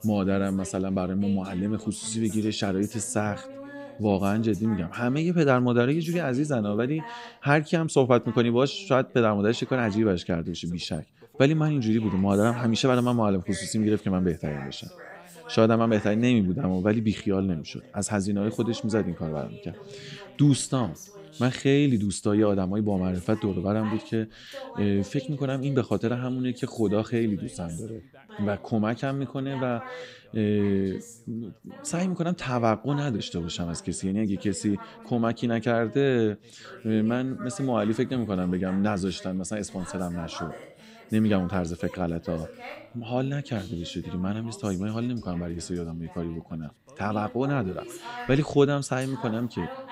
مادرم مثلا برای ما معلم خصوصی بگیره شرایط سخت واقعا جدی میگم همه یه پدر مادرها یه جوری عزیز انا ولی هر کی هم صحبت میکنی باش شاید پدر مادرش کار عجیب باش کرده باشه بیشک ولی من اینجوری بوده مادرم همیشه برای من معلم خصوصی میگرفت که من بهترین باشم شاید من بهترین نمی بودم ولی بیخیال نمیشد از هزینه خودش میزد این کار برام میکرد دوستان من خیلی دوستای آدمای با معرفت دور برم بود که فکر میکنم این به خاطر همونه که خدا خیلی دوستم داره و کمکم میکنه و سعی میکنم توقع نداشته باشم از کسی یعنی اگه کسی کمکی نکرده من مثل معلی فکر نمیکنم بگم نذاشتن مثلا اسپانسرم نشد نمیگم اون طرز فکر غلط ها. حال نکرده بشه دیگه منم یه تایمای حال نمیکنم برای یه سری آدم یه کاری بکنم توقع ندارم ولی خودم سعی میکنم